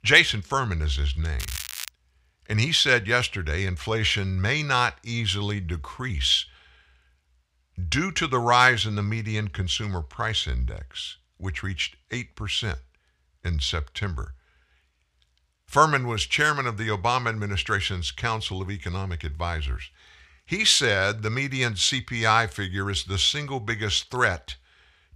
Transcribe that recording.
Jason Furman is his name. And he said yesterday inflation may not easily decrease due to the rise in the median consumer price index, which reached 8% in September. Furman was chairman of the Obama administration's Council of Economic Advisers. He said the median CPI figure is the single biggest threat